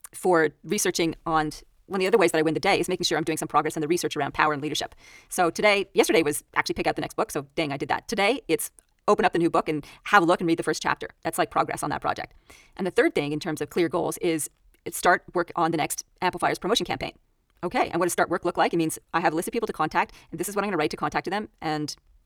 for researching on one of the other ways that I win the day is making sure I'm doing some progress in the research around power and leadership. So today, yesterday was actually pick out the next book. So dang, I did that. Today, it's open up the new book and have a look and read the first chapter. That's like progress on that project. And the third thing, in terms of clear goals, is start work on the next Amplifiers promotion campaign. Okay, and what does start work look like? It means I have a list of people to contact, and this is what I'm going to write to contact to them and